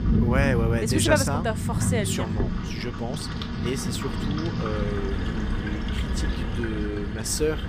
Ouais, ouais, ouais, déjà ça. Est-ce que c'est pas ça, parce qu'on t'a forcé à lire Sûrement, je pense. Et c'est surtout euh, les critiques de ma sœur